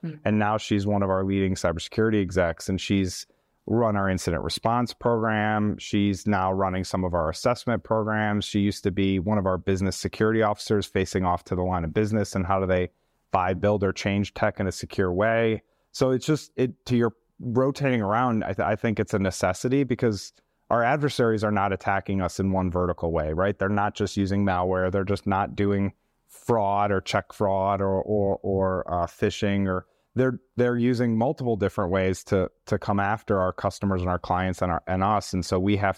And now she's one of our leading cybersecurity execs and she's run our incident response program she's now running some of our assessment programs she used to be one of our business security officers facing off to the line of business and how do they buy build or change tech in a secure way so it's just it to your rotating around I, th- I think it's a necessity because our adversaries are not attacking us in one vertical way right they're not just using malware they're just not doing fraud or check fraud or or, or uh, phishing or they're, they're using multiple different ways to, to come after our customers and our clients and our, and us. And so we